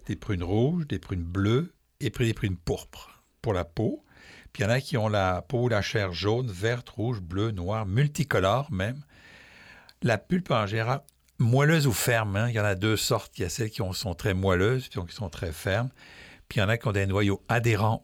Des prunes rouges, des prunes bleues et puis des prunes pourpres pour la peau. Puis, il y en a qui ont la peau ou la chair jaune, verte, rouge, bleu, noir, multicolore même. La pulpe en général, moelleuse ou ferme, hein. il y en a deux sortes il y a celles qui sont très moelleuses et qui sont très fermes. Puis il y en a qui ont des noyaux adhérents